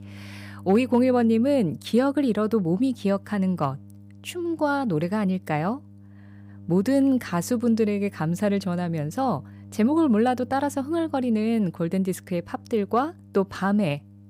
5201번님은 기억을 잃어도 몸이 기억하는 것, 춤과 노래가 아닐까요? 모든 가수분들에게 감사를 전하면서 제목을 몰라도 따라서 흥얼거리는 골든디스크의 팝들과 또 밤에